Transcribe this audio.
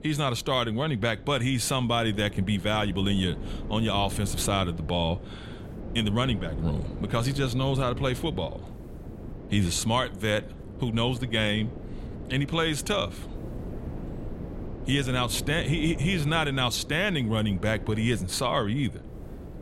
He's not a starting running back, but he's somebody that can be valuable in your, on your offensive side of the ball in the running back room because he just knows how to play football. He's a smart vet who knows the game, and he plays tough. He is an outsta- he, he's not an outstanding running back, but he isn't sorry either.